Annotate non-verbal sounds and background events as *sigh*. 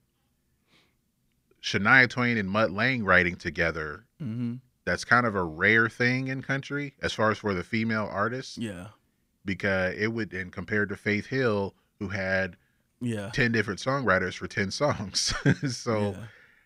Shania Twain and Mutt Lange writing together, mm-hmm. that's kind of a rare thing in country as far as for the female artists. Yeah. Because it would, and compared to Faith Hill, who had yeah. 10 different songwriters for 10 songs. *laughs* so, yeah. uh,